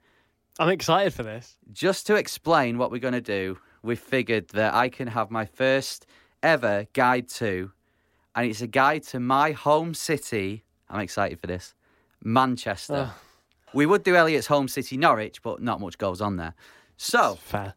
I'm excited for this. Just to explain what we're going to do, we figured that I can have my first ever guide to, and it's a guide to my home city. I'm excited for this Manchester. Oh. We would do Elliot's home city, Norwich, but not much goes on there. So, fair.